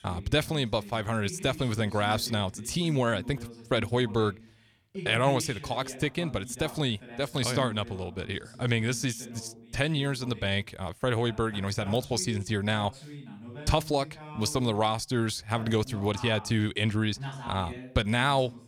uh, but definitely above 500. It's definitely within grasp now. It's a team where I think Fred Hoyberg I don't want to say the clock's ticking but it's definitely definitely oh, yeah. starting up a little bit here I mean this is, this is 10 years in the bank uh, Fred Hoyberg you know he's had multiple seasons here now tough luck with some of the rosters having to go through what he had to injuries uh, but now